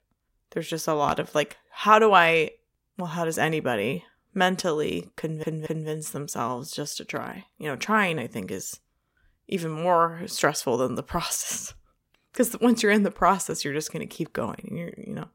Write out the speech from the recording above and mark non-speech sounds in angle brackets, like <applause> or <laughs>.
There's just a lot of like how do I well how does anybody mentally convince themselves just to try? You know, trying I think is even more stressful than the process. <laughs> Cuz once you're in the process you're just going to keep going and you you know.